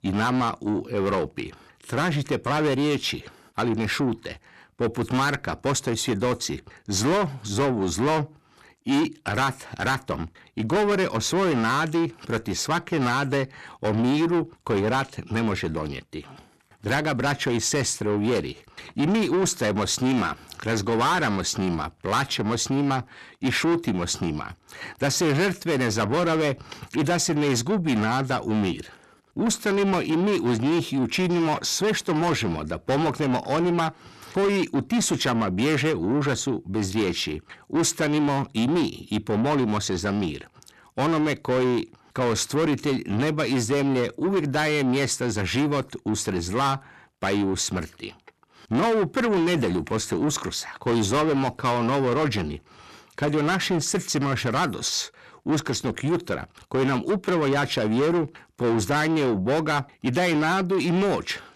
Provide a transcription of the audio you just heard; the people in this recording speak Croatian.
i nama u Europi. Tražite prave riječi, ali ne šute. Poput Marka postaju svjedoci. Zlo zovu zlo i rat ratom i govore o svojoj nadi protiv svake nade o miru koji rat ne može donijeti. Draga braćo i sestre u vjeri, i mi ustajemo s njima, razgovaramo s njima, plačemo s njima i šutimo s njima, da se žrtve ne zaborave i da se ne izgubi nada u mir. Ustanimo i mi uz njih i učinimo sve što možemo da pomognemo onima koji u tisućama bježe u užasu bez riječi. Ustanimo i mi i pomolimo se za mir. Onome koji kao stvoritelj neba i zemlje uvijek daje mjesta za život usred zla pa i u smrti. No u prvu nedjelju, poslije uskrusa koju zovemo kao novorođeni, kad je u našim srcima još rados uskrsnog jutra koji nam upravo jača vjeru, pouzdanje u Boga i daje nadu i moć